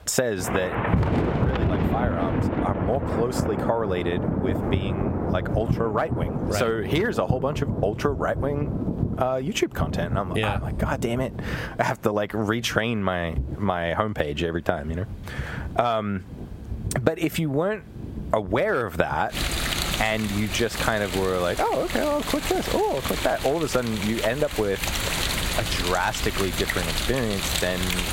says that people that really like firearms are more closely correlated with being like ultra-right-wing. Right. so here's a whole bunch of ultra-right-wing uh, youtube content, and I'm, yeah. I'm like, god damn it, i have to like retrain my my homepage every time, you know. Um, but if you weren't aware of that, and you just kind of were like, oh, okay, well, I'll click this, oh, I'll click that, all of a sudden you end up with a drastically different experience than